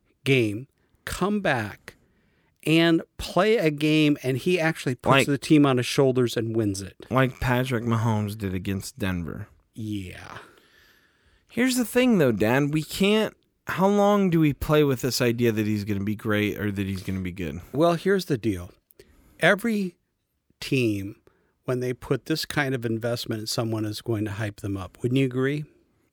game come back and play a game and he actually puts like, the team on his shoulders and wins it. Like Patrick Mahomes did against Denver. Yeah. Here's the thing though, Dan, we can't how long do we play with this idea that he's gonna be great or that he's gonna be good? Well, here's the deal. Every team, when they put this kind of investment in someone, is going to hype them up. Wouldn't you agree?